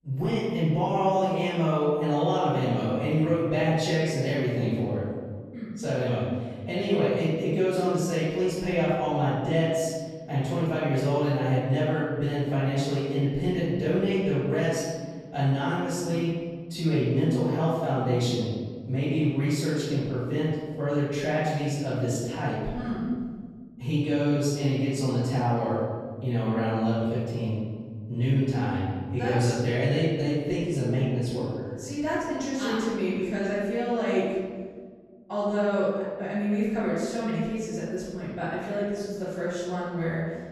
went and bought all the ammo and a lot of ammo and he wrote bad checks and everything for it. Hmm. So anyway, and anyway, it, it goes on to say, please pay off all my debts. I am 25 years old and I have never been financially independent. Donate the rest. Anonymously to a mental health foundation, maybe research can prevent further tragedies of this type. Hmm. He goes and he gets on the tower, you know, around eleven fifteen noon time. He that's, goes up there, and they they think he's a maintenance worker. See, that's interesting ah. to me because I feel like, although I mean, we've covered so many cases at this point, but I feel like this was the first one where,